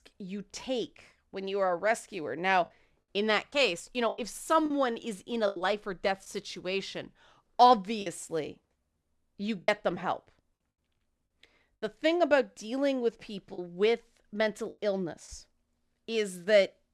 you take when you are a rescuer. Now, in that case, you know, if someone is in a life or death situation, obviously you get them help. The thing about dealing with people with mental illness is that